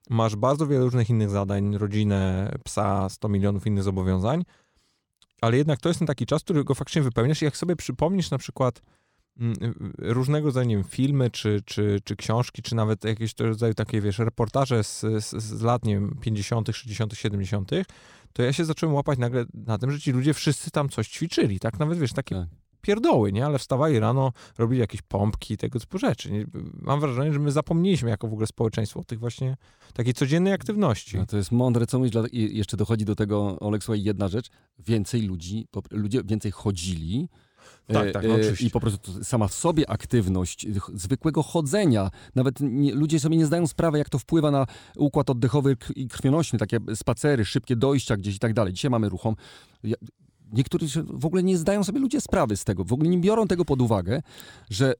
masz bardzo wiele różnych innych zadań, rodzinę, psa, 100 milionów innych zobowiązań, ale jednak to jest na taki czas, który go faktycznie wypełniasz i jak sobie przypomnisz na przykład różnego rodzaju nie wiem, filmy czy, czy, czy książki czy nawet jakieś takie wiesz reportaże z, z, z lat nie wiem, 50., 60., 70., to ja się zacząłem łapać nagle na tym, że ci ludzie wszyscy tam coś ćwiczyli. Tak, nawet wiesz, takie pierdoły, nie? Ale wstawali rano, robili jakieś pompki tego typu rzeczy. Nie? Mam wrażenie, że my zapomnieliśmy jako w ogóle społeczeństwo o tej właśnie takiej codziennej aktywności. A to jest mądre, co mówić, dla... i jeszcze dochodzi do tego, Oleksła, jedna rzecz, więcej ludzi, ludzie więcej chodzili. Tak, tak, no I po prostu sama w sobie aktywność, zwykłego chodzenia, nawet ludzie sobie nie zdają sprawy, jak to wpływa na układ oddechowy i krwionośny, takie spacery, szybkie dojścia gdzieś i tak dalej. Dzisiaj mamy ruchom. Niektórzy w ogóle nie zdają sobie ludzie sprawy z tego, w ogóle nie biorą tego pod uwagę, że